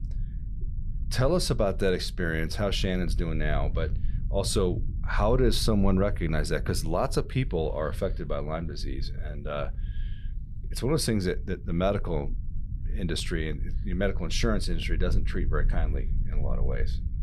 Tell us about that experience, how Shannon's doing now, but also how does someone recognize that? Because lots of people are affected by Lyme disease. And uh, it's one of those things that, that the medical, industry and the medical insurance industry doesn't treat very kindly in a lot of ways